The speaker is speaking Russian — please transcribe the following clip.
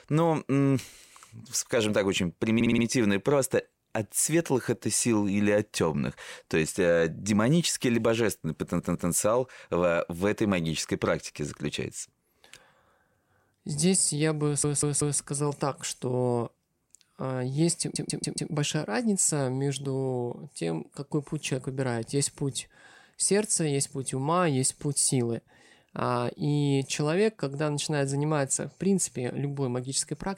Но, скажем так, очень примитивно и просто от светлых это сил или от темных, то есть демонический или божественный потенциал в этой магической практике заключается. Здесь я бы сказал так, что есть большая разница между тем, какой путь человек выбирает. Есть путь сердца, есть путь ума, есть путь силы. И человек, когда начинает заниматься, в принципе, любой магической